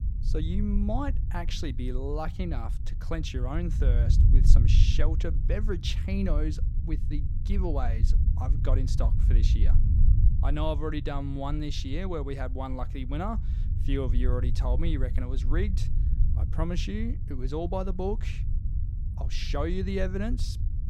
So you might actually be lucky enough to clench your own thirst with some Shelter Beverage chinos with the giveaways I've got in stock for this year. I know I've already done one this year where we had one lucky winner. A few of you already told me you reckon it was rigged. I promise you, it was all by the book. I'll show you the evidence,